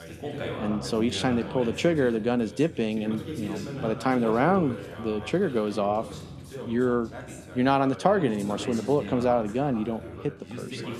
And so each time they pull the trigger, the gun is dipping, and you know by the time the round the trigger goes off, you're you're not on the target anymore. So when the bullet comes out of the gun, you don't hit the person.